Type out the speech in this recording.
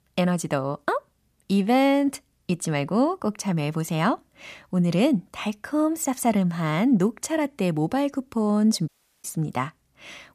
에너지도 업! 이벤트 잊지 말고 꼭 참여해 보세요. 오늘은 달콤 쌉싸름한 녹차라떼 모바일 쿠폰 준비되어 있습니다.